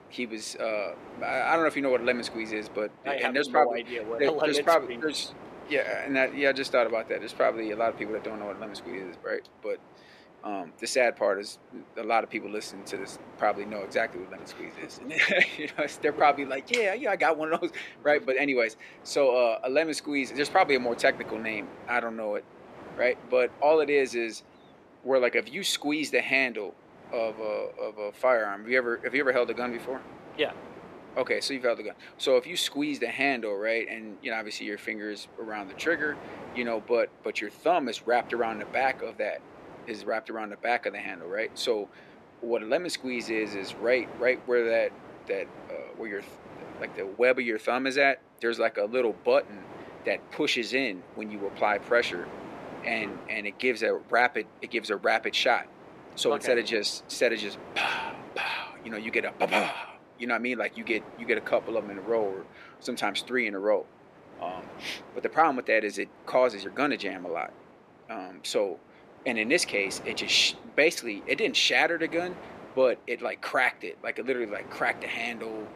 he was, uh, I, I don't know if you know what a lemon squeeze is, but there's probably, there's probably, there's probably. Yeah, and that, yeah, I just thought about that. There's probably a lot of people that don't know what a lemon squeeze is, right? But um the sad part is a lot of people listening to this probably know exactly what a lemon squeeze is. They're, you know, they're probably like, Yeah, yeah, I got one of those, right? But anyways, so uh a lemon squeeze, there's probably a more technical name. I don't know it, right? But all it is is where like if you squeeze the handle of a of a firearm, have you ever have you ever held a gun before? Yeah okay so you've held the gun so if you squeeze the handle right and you know obviously your fingers around the trigger you know but but your thumb is wrapped around the back of that is wrapped around the back of the handle right so what a lemon squeeze is is right right where that that uh where your th- like the web of your thumb is at there's like a little button that pushes in when you apply pressure and mm-hmm. and it gives a rapid it gives a rapid shot so okay. instead of just instead of just pow, pow, you know you get a pow, pow, you know what i mean like you get you get a couple of them in a row or sometimes three in a row um but the problem with that is it causes your gun to jam a lot um so and in this case it just sh- basically it didn't shatter the gun but it like cracked it like it literally like cracked the handle